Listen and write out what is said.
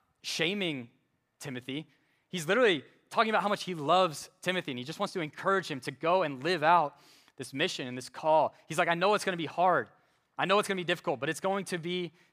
shaming Timothy. He's literally talking about how much he loves Timothy, and he just wants to encourage him to go and live out this mission and this call. He's like, I know it's going to be hard. I know it's going to be difficult, but it's going to be.